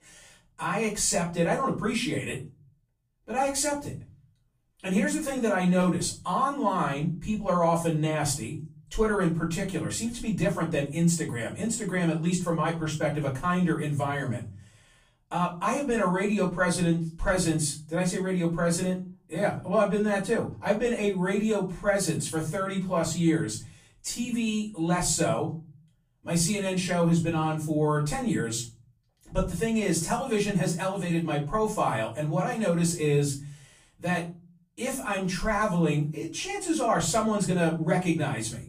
i accept it i don't appreciate it but i accept it and here's the thing that i notice online people are often nasty twitter in particular seems to be different than instagram instagram at least from my perspective a kinder environment. Uh, i have been a radio president presence did i say radio president. Yeah, well, I've been that too. I've been a radio presence for thirty plus years, TV less so. My CNN show has been on for ten years, but the thing is, television has elevated my profile. And what I notice is that if I'm traveling, it, chances are someone's going to recognize me.